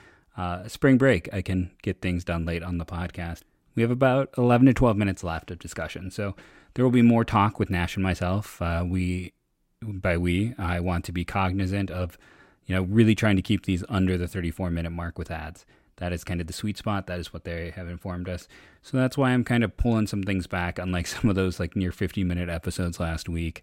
uh spring break, I can get things done late on the podcast. We have about eleven to twelve minutes left of discussion, so there will be more talk with Nash and myself uh we by we I want to be cognizant of you know really trying to keep these under the thirty four minute mark with ads That is kind of the sweet spot that is what they have informed us, so that's why I'm kind of pulling some things back unlike some of those like near fifty minute episodes last week.